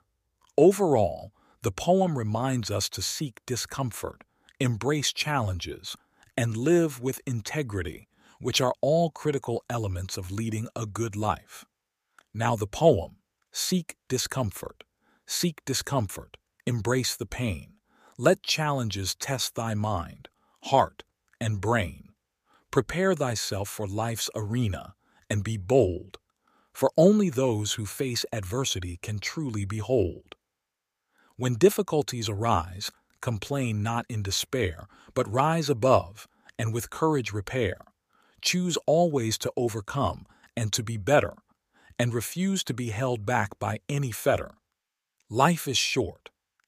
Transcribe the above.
Overall, the poem reminds us to seek discomfort. Embrace challenges, and live with integrity, which are all critical elements of leading a good life. Now, the poem Seek discomfort, seek discomfort, embrace the pain, let challenges test thy mind, heart, and brain. Prepare thyself for life's arena, and be bold, for only those who face adversity can truly behold. When difficulties arise, Complain not in despair, but rise above, and with courage repair. Choose always to overcome, and to be better, and refuse to be held back by any fetter. Life is short,